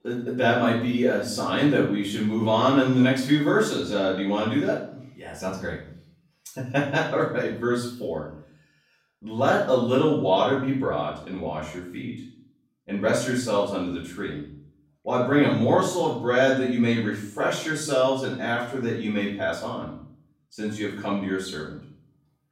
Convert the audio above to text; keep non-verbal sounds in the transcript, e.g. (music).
that might be a sign that we should move on in the next few verses. Uh, do you want to do that? Yeah, sounds great. (laughs) All right, verse four Let a little water be brought and wash your feet and rest yourselves under the tree. Well, I bring a morsel of bread that you may refresh yourselves and after that you may pass on since you have come to your servant